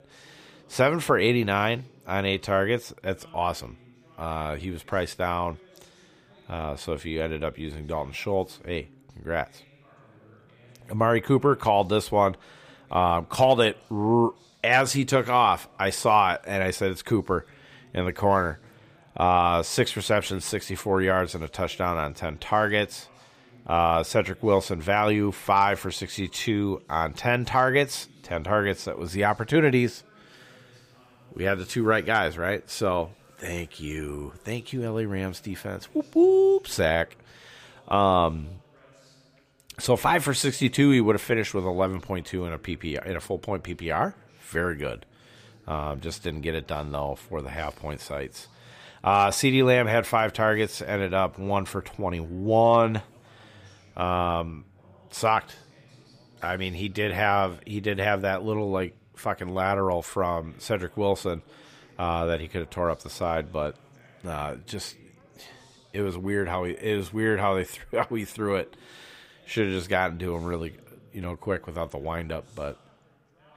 Seven for 89 on eight targets. That's awesome. Uh, he was priced down. Uh, so if you ended up using Dalton Schultz, hey, congrats. Amari Cooper called this one. Uh, called it r- as he took off. I saw it and I said, it's Cooper in the corner. Uh, six receptions, 64 yards, and a touchdown on 10 targets. Uh, Cedric Wilson value, five for 62 on 10 targets. 10 targets, that was the opportunities. We had the two right guys, right? So thank you, thank you, LA Rams defense. Whoop whoop sack. Um, so five for sixty two, he would have finished with eleven point two in a PPR in a full point PPR. Very good. Um, just didn't get it done though for the half point sites. Uh, CD Lamb had five targets, ended up one for twenty one. Um, sucked. I mean, he did have he did have that little like fucking lateral from cedric wilson uh that he could have tore up the side but uh just it was weird how he we, was weird how they threw how he threw it should have just gotten to him really you know quick without the wind up but